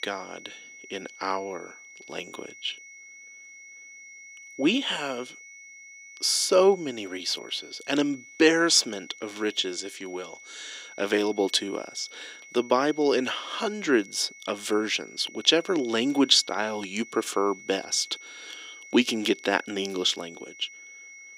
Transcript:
God in our language we have so many resources, an embarrassment of riches, if you will, available to us. The Bible in hundreds of versions, whichever language style you prefer best, we can get that in the English language.